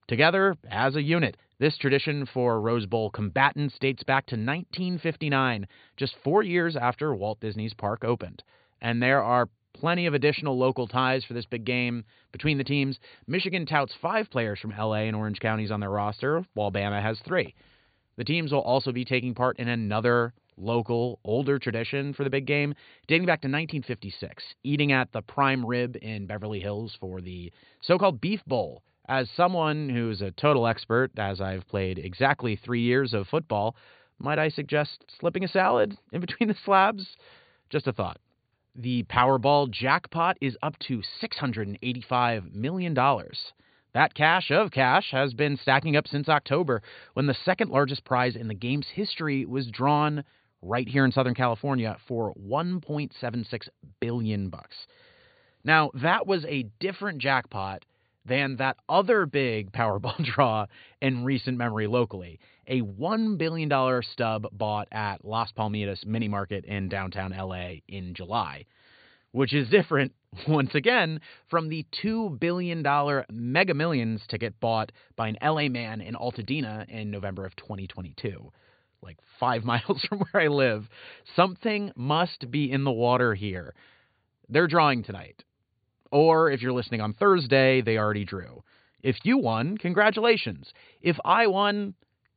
together as a unit. This tradition for Rose Bowl combatants dates back to 1959, just four years after Walt Disney's Park opened. And there are plenty of additional local ties for this big game between the teams. Michigan touts five players from LA and Orange Counties on their roster, while Bama has three. The teams will also be taking part in another local, older tradition for the big game, dating back to 1956, eating at the Prime Rib in Beverly Hills for the so called Beef Bowl. As someone who is a total expert as I've played exactly 3 years of football, might I suggest slipping a salad in between the slabs? Just a thought. The Powerball jackpot is up to $685 million. That cash of cash has been stacking up since October when the second largest prize in the game's history was drawn right here in Southern California for 1.76 billion bucks. Now, that was a different jackpot. Than that other big Powerball draw in recent memory locally, a $1 billion stub bought at Las Palmitas mini market in downtown LA in July, which is different once again from the $2 billion mega millions ticket bought by an LA man in Altadena in November of 2022, like five miles from where I live. Something must be in the water here. They're drawing tonight. Or if you're listening on Thursday, they already drew. If you won, congratulations. If I won,